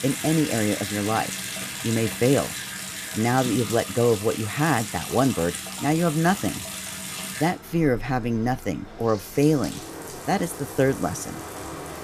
in any area of your life. You may fail. Now that you've let go of what you had, that one bird, now you have nothing. That fear of having nothing or of failing. That is the third lesson.